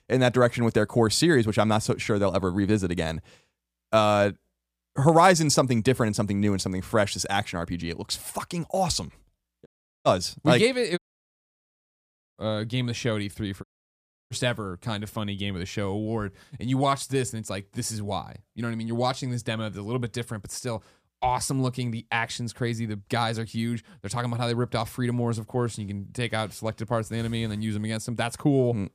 in that direction with their core series, which I'm not so sure they'll ever revisit again. Uh Horizon's something different and something new and something fresh, this action RPG. It looks fucking awesome. It does. We like, gave it it was uh, Game of the Show at E three for first ever kind of funny game of the show award. And you watch this and it's like, this is why. You know what I mean? You're watching this demo that's a little bit different, but still awesome looking. The action's crazy, the guys are huge. They're talking about how they ripped off Freedom Wars, of course, and you can take out selected parts of the enemy and then use them against them. That's cool.